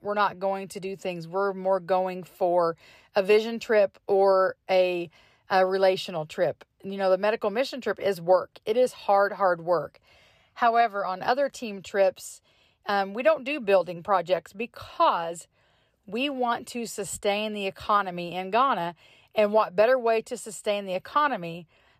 we're not going to do things. We're more going for a vision trip or a a relational trip, you know, the medical mission trip is work, it is hard, hard work. However, on other team trips, um, we don't do building projects because we want to sustain the economy in Ghana and what better way to sustain the economy